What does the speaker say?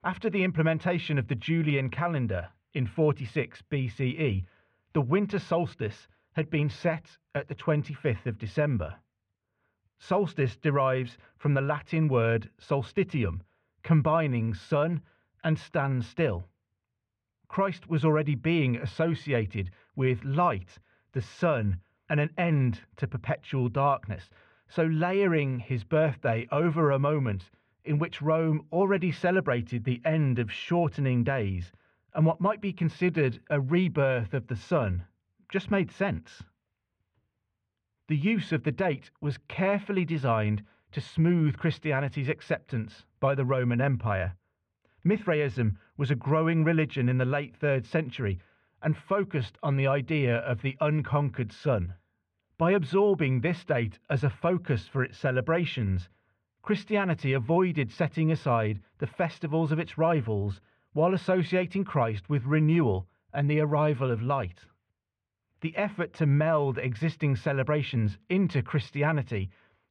After the implementation of the Julian calendar in 46 BCE, the winter solstice had been set at the 25th of December. Solstice derives from the Latin word solstitium, combining sun and stand still. Christ was already being associated with light, the sun, and an end to perpetual darkness. So, layering his birthday over a moment in which Rome already celebrated the end of shortening days and what might be considered a rebirth of the sun just made sense. The use of the date was carefully designed to smooth Christianity's acceptance by the Roman Empire. Mithraism was a growing religion in the late third century and focused on the idea of the unconquered sun. By absorbing this date as a focus for its celebrations, Christianity avoided setting aside the festivals of its rivals while associating Christ with renewal and the arrival of light. The effort to meld existing celebrations into Christianity